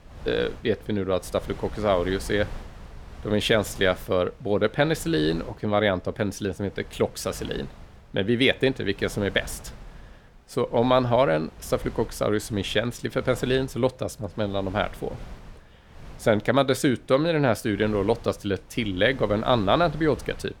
vet vi nu då att Staphylococcus aureus är, de är känsliga för både penicillin och en variant av penicillin som heter cloxacillin. Men vi vet inte vilken som är bäst. Så om man har en Staphylococcus aureus som är känslig för penicillin så lottas man mellan de här två. Sen kan man dessutom i den här studien då lottas till ett tillägg av en annan antibiotikatyp.